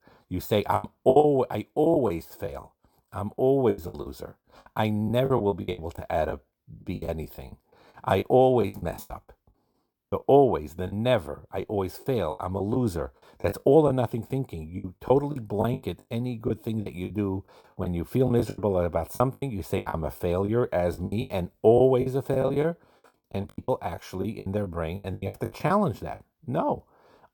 you say I'm al- i always fail i'm always a loser i never will be able to add a, be anything i always mess up the always, the never. I always fail. I'm a loser. That's all or nothing thinking. You totally blanket any good thing that you do when you feel miserable about something. You say I'm a failure, as me and always a failure, and people actually in their brain. And you have to challenge that. No,